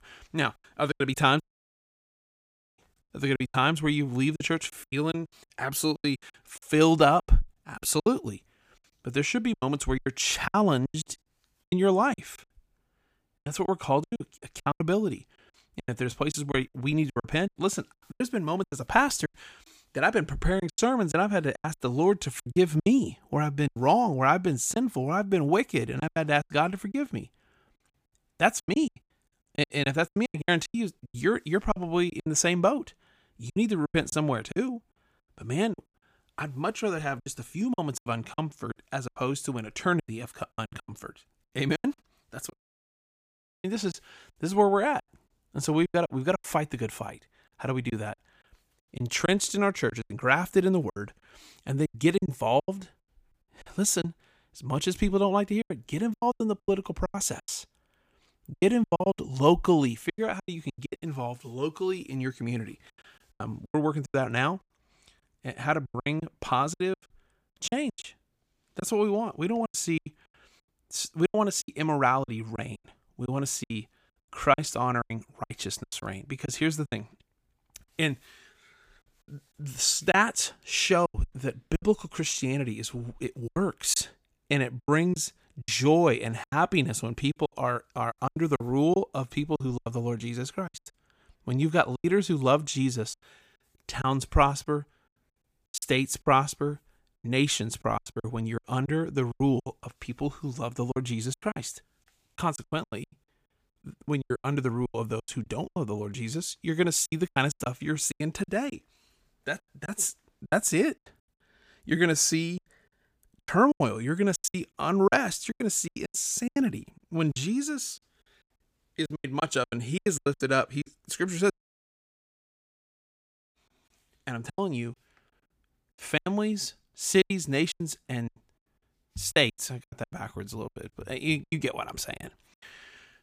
Now, are there going to be times Are there going to be times where you leave the church feeling absolutely filled up? Absolutely. But there should be moments where you're challenged in your life. That's what we're called to do accountability. And if there's places where we need to repent, listen, there's been moments as a pastor. That I've been preparing sermons and I've had to ask the Lord to forgive me where I've been wrong, where I've been sinful, where I've been wicked, and I've had to ask God to forgive me. That's me, and, and if that's me, I guarantee you you're you're probably in the same boat. You need to repent somewhere too. But man, I'd much rather have just a few moments of uncomfort as opposed to an eternity of uncomfort. Amen. That's what mean, this is this is where we're at, and so we've got to, we've got to fight the good fight. How do we do that? entrenched in our churches and grafted in the word and then get involved listen as much as people don't like to hear it get involved in the political process get involved locally figure out how you can get involved locally in your community um, we're working through that now and how to bring positive change that's what we want we don't want to see we don't want to see immorality reign we want to see christ honoring righteousness reign because here's the thing and, the stats show that biblical christianity is it works and it brings joy and happiness when people are, are under the rule of people who love the lord jesus christ. when you've got leaders who love jesus, towns prosper, states prosper, nations prosper when you're under the rule of people who love the lord jesus christ. consequently, when you're under the rule of those who don't love the lord jesus, you're going to see the kind of stuff you're seeing today. That, that's that's it you're gonna see turmoil you're gonna see unrest you're gonna see insanity when jesus is made much of and he is lifted up he scripture says and i'm telling you families cities nations and states i got that backwards a little bit but you, you get what i'm saying